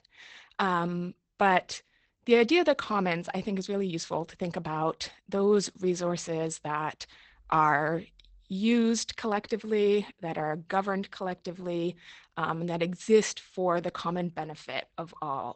Um, but the idea of the commons, I think, is really useful to think about those resources that are used collectively, that are governed collectively, um, and that exist for the common benefit of all.